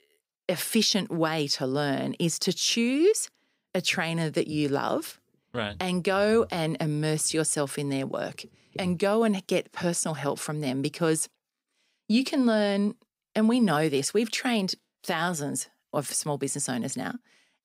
efficient way to learn is to choose a trainer that you love, right? And go and immerse yourself in their work, and go and get personal help from them because. You can learn, and we know this. We've trained thousands of small business owners now